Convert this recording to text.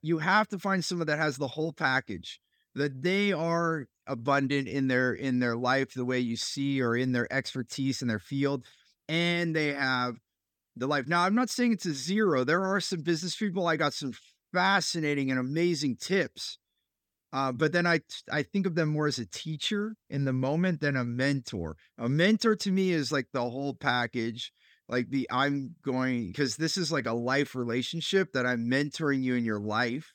You have to find someone that has the whole package that they are abundant in their in their life, the way you see or in their expertise in their field and they have the life. Now I'm not saying it's a zero. There are some business people I got some fascinating and amazing tips. Uh but then I I think of them more as a teacher in the moment than a mentor. A mentor to me is like the whole package, like the I'm going cuz this is like a life relationship that I'm mentoring you in your life.